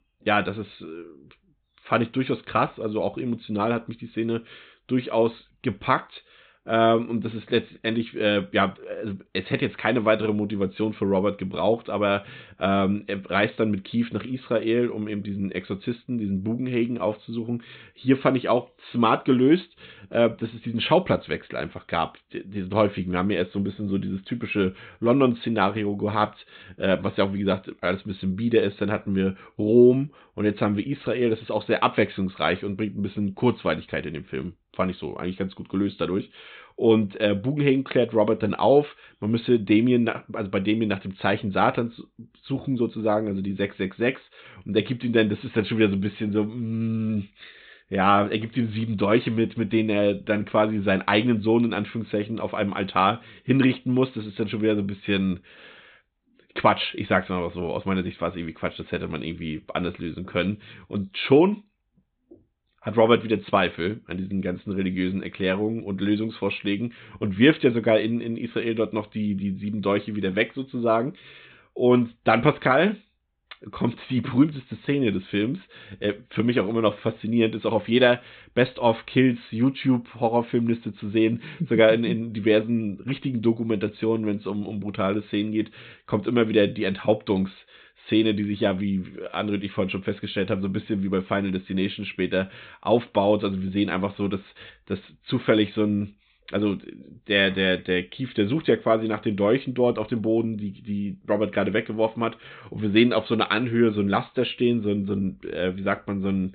ja das ist fand ich durchaus krass also auch emotional hat mich die szene durchaus gepackt und das ist letztendlich äh, ja, es hätte jetzt keine weitere Motivation für Robert gebraucht, aber ähm, er reist dann mit Kiev nach Israel, um eben diesen Exorzisten, diesen Bugenhagen aufzusuchen. Hier fand ich auch smart gelöst, äh, dass es diesen Schauplatzwechsel einfach gab. Diesen die häufigen. Wir haben ja erst so ein bisschen so dieses typische London-Szenario gehabt, äh, was ja auch wie gesagt alles ein bisschen bieder ist. Dann hatten wir Rom und jetzt haben wir Israel. Das ist auch sehr abwechslungsreich und bringt ein bisschen Kurzweiligkeit in dem Film. Fand ich so eigentlich ganz gut gelöst dadurch. Und äh, Bugenheim klärt Robert dann auf, man müsse Damien nach, also bei Damien nach dem Zeichen Satans suchen, sozusagen, also die 666. Und er gibt ihm dann, das ist dann schon wieder so ein bisschen so, mm, ja, er gibt ihm sieben Dolche mit, mit denen er dann quasi seinen eigenen Sohn in Anführungszeichen auf einem Altar hinrichten muss. Das ist dann schon wieder so ein bisschen Quatsch. Ich sag's mal so, aus meiner Sicht war es irgendwie Quatsch. Das hätte man irgendwie anders lösen können. Und schon. Hat Robert wieder Zweifel an diesen ganzen religiösen Erklärungen und Lösungsvorschlägen und wirft ja sogar in, in Israel dort noch die, die sieben Dolche wieder weg, sozusagen. Und dann Pascal. Kommt die berühmteste Szene des Films. Für mich auch immer noch faszinierend ist auch auf jeder Best-of-Kills-Youtube-Horrorfilmliste zu sehen. Sogar in, in diversen richtigen Dokumentationen, wenn es um, um brutale Szenen geht, kommt immer wieder die Enthauptungsszene, die sich ja wie andere ich vorhin schon festgestellt habe, so ein bisschen wie bei Final Destination später aufbaut. Also wir sehen einfach so, dass das zufällig so ein also der der der Keith, der sucht ja quasi nach den Dolchen dort auf dem Boden, die die Robert gerade weggeworfen hat. Und wir sehen auf so einer Anhöhe so ein Laster stehen, so ein, so ein wie sagt man so ein